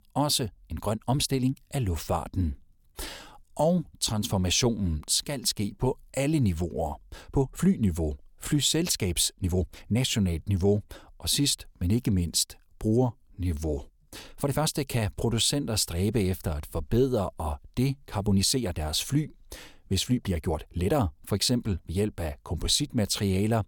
også en grøn omstilling af luftfarten. Og transformationen skal ske på alle niveauer: på flyniveau, flyselskabsniveau, nationalt niveau og sidst men ikke mindst brugerniveau. For det første kan producenter stræbe efter at forbedre og dekarbonisere deres fly. Hvis fly bliver gjort lettere, for eksempel ved hjælp af kompositmaterialer,